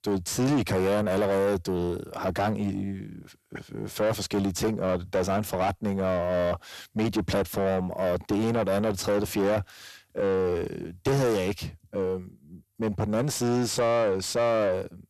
død tidlig i karrieren allerede død, har gang i 40 forskellige ting, og deres egen forretninger, og medieplatform, og det ene og det andet, det tredje og det fjerde. Øh, det havde jeg ikke. Øh, men på den anden side, så, så,